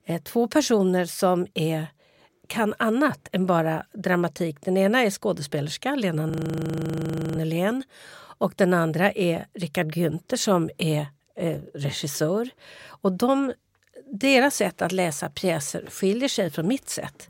eh, två personer som är, kan annat än bara dramatik. Den ena är skådespelerska, Lena Nelén Och den andra är Richard Günther som är eh, regissör. Och de deras sätt att läsa pjäser skiljer sig från mitt sätt.